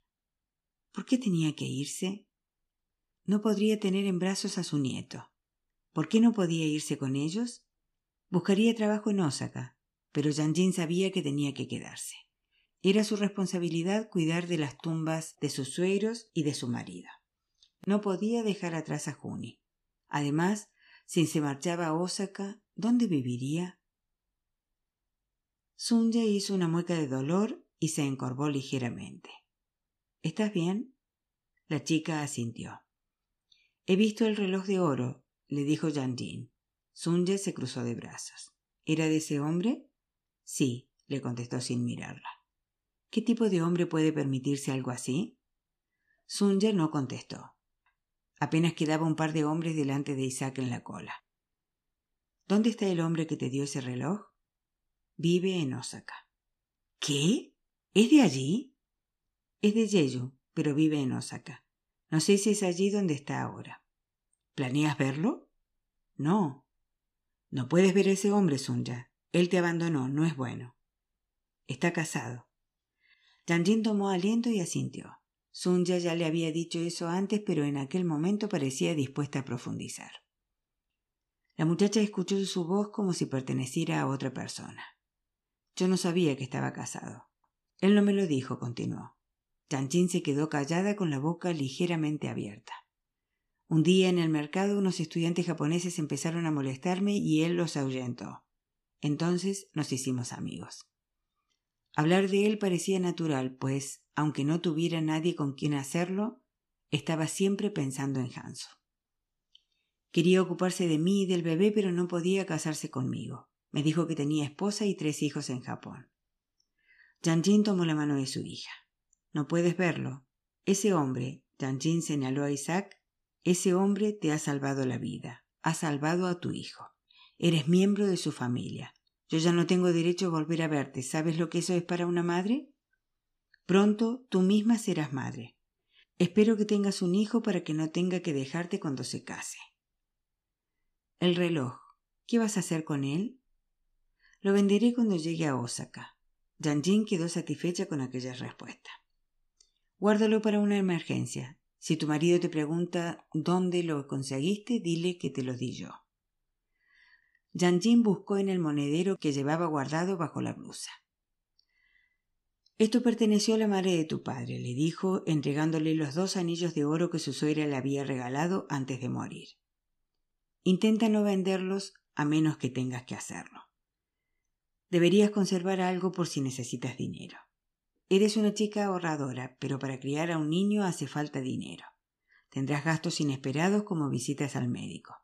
¿Por qué tenía que irse? No podría tener en brazos a su nieto. ¿Por qué no podía irse con ellos? Buscaría trabajo en Osaka, pero jean sabía que tenía que quedarse. Era su responsabilidad cuidar de las tumbas de sus suegros y de su marido. No podía dejar atrás a Juni. Además, si se marchaba a Osaka, ¿Dónde viviría? Sunye hizo una mueca de dolor y se encorvó ligeramente. -¿Estás bien? La chica asintió. -He visto el reloj de oro -le dijo Jean-Jean. Sunye se cruzó de brazos. -¿Era de ese hombre? -Sí, le contestó sin mirarla. ¿Qué tipo de hombre puede permitirse algo así? -Sunye no contestó. Apenas quedaba un par de hombres delante de Isaac en la cola. ¿Dónde está el hombre que te dio ese reloj? Vive en Osaka. ¿Qué? ¿Es de allí? Es de Jeju, pero vive en Osaka. No sé si es allí donde está ahora. ¿Planeas verlo? No. No puedes ver a ese hombre, Sunya. Él te abandonó, no es bueno. Está casado. Yanjin tomó aliento y asintió. Sunya ya le había dicho eso antes, pero en aquel momento parecía dispuesta a profundizar. La muchacha escuchó su voz como si perteneciera a otra persona. Yo no sabía que estaba casado. Él no me lo dijo, continuó. Chanchín se quedó callada con la boca ligeramente abierta. Un día en el mercado unos estudiantes japoneses empezaron a molestarme y él los ahuyentó. Entonces nos hicimos amigos. Hablar de él parecía natural, pues aunque no tuviera nadie con quien hacerlo, estaba siempre pensando en Hanso. Quería ocuparse de mí y del bebé, pero no podía casarse conmigo. Me dijo que tenía esposa y tres hijos en Japón. jean tomó la mano de su hija. No puedes verlo. Ese hombre, Jin señaló a Isaac, ese hombre te ha salvado la vida. Ha salvado a tu hijo. Eres miembro de su familia. Yo ya no tengo derecho a volver a verte. ¿Sabes lo que eso es para una madre? Pronto tú misma serás madre. Espero que tengas un hijo para que no tenga que dejarte cuando se case el reloj ¿qué vas a hacer con él lo venderé cuando llegue a osaka jean quedó satisfecha con aquella respuesta guárdalo para una emergencia si tu marido te pregunta dónde lo conseguiste dile que te lo di yo jean buscó en el monedero que llevaba guardado bajo la blusa esto perteneció a la madre de tu padre le dijo entregándole los dos anillos de oro que su suegra le había regalado antes de morir Intenta no venderlos a menos que tengas que hacerlo. Deberías conservar algo por si necesitas dinero. Eres una chica ahorradora, pero para criar a un niño hace falta dinero. Tendrás gastos inesperados como visitas al médico.